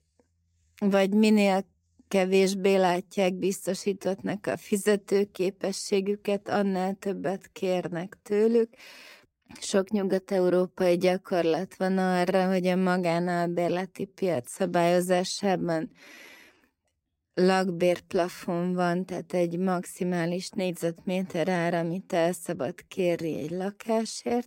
vagy minél kevésbé látják biztosítottnak a fizetőképességüket, annál többet kérnek tőlük. Sok nyugat-európai gyakorlat van arra, hogy a bérleti piac szabályozásában lakbérplafon van, tehát egy maximális négyzetméter ára, amit el szabad kérni egy